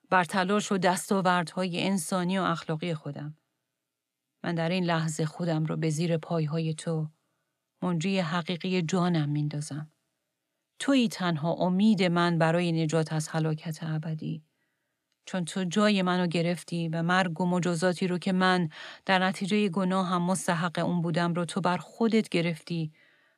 بر تلاش و دستاوردهای و انسانی و اخلاقی خودم. من در این لحظه خودم رو به زیر پایهای تو منجی حقیقی جانم میندازم. توی تنها امید من برای نجات از حلاکت ابدی چون تو جای منو گرفتی و مرگ و مجازاتی رو که من در نتیجه گناه هم مستحق اون بودم رو تو بر خودت گرفتی